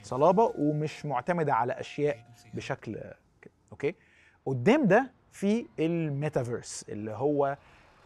صلابة ومش معتمدة على أشياء بشكل كي. أوكي قدام ده في الميتافيرس اللي الميتا هو